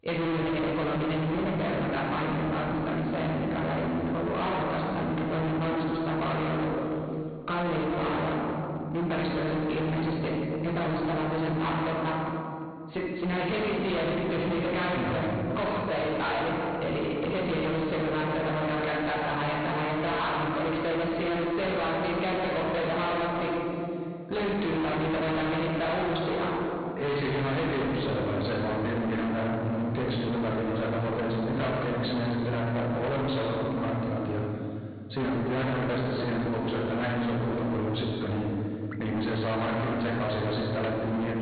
edullinen ja ekologinen menetelmä tämän aineen valmistamiseen, mikä oli aiemmin ollut arvokasta tai minkä toinen valmistustapa oli ollut kalliimpaa ja ympäristöllekin ilmeisesti epäystävällisempaa, mutta että sinä ei heti tiedetty niitä käyttökohteita. Eli, eli heti ei ollut selvää, että tätä voidaan käyttää tähän ja tähän ja tähän, mutta oliko teille sinänsä selvää, että niitä käyttökohteita varmasti löytyy tai niitä voidaan kehittää uusia? ei se ihan heti ollut selvää se, vaan tietenkin kun olet keksinyt jotakin, niin sä katsot ensin, mitä olet keksinyt ja sitten lähdet katsoa olemassa olevat markkinat. Ja siinä tultiin aika nopeasti siihen tulokseen, että näin iso tuotantoyksikkö, niin, niin se saa markkinat sekaisin. Ja sitten alettiin